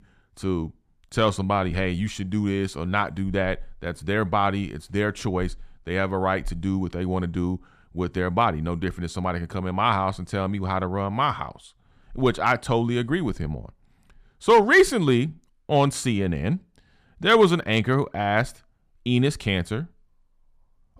to tell somebody, Hey, you should do this or not do that. That's their body. It's their choice. They have a right to do what they want to do with their body. No different than somebody can come in my house and tell me how to run my house, which I totally agree with him on. So recently on CNN, there was an anchor who asked Enos Cancer.